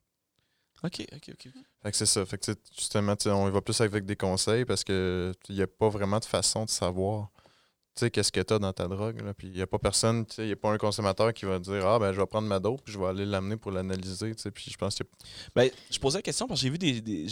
Ok ok ok. Fait que c'est ça, fait que c'est justement, on y va plus avec des conseils parce que n'y a pas vraiment de façon de savoir, tu sais qu'est-ce que t'as dans ta drogue là. Puis y a pas personne, il n'y a pas un consommateur qui va dire ah ben je vais prendre ma dose puis je vais aller l'amener pour l'analyser, tu Puis je pense que. Ben je posais la question parce que j'ai vu, des, des,